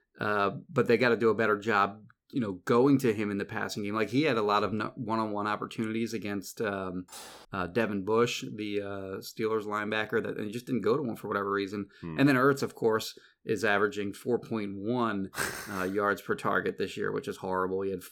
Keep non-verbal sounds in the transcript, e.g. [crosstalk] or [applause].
but they got to do a better job. You know, going to him in the passing game. Like he had a lot of no- one-on-one opportunities against. Um, uh, Devin Bush, the uh, Steelers linebacker, that and he just didn't go to one for whatever reason, hmm. and then Ertz, of course, is averaging 4.1 uh, [laughs] yards per target this year, which is horrible. He had